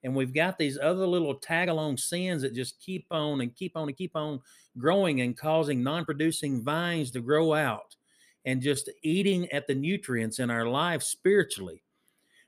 and we've got these other little tag-along sins that just keep on and keep on and keep on growing and causing non-producing vines to grow out and just eating at the nutrients in our lives spiritually